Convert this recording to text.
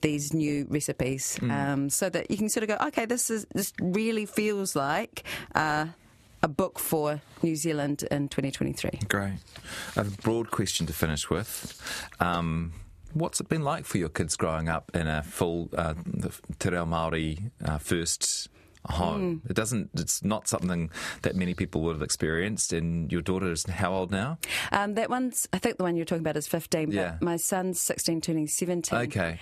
these new recipes, um, mm. so that you can sort of go, okay, this is this really feels like uh, a book for New Zealand in 2023. Great. I have a broad question to finish with. Um, what's it been like for your kids growing up in a full uh, Te Reo Maori uh, first Home. Mm. It doesn't. It's not something that many people would have experienced. And your daughter is how old now? Um, that one's. I think the one you're talking about is 15. but yeah. My son's 16, turning 17. Okay.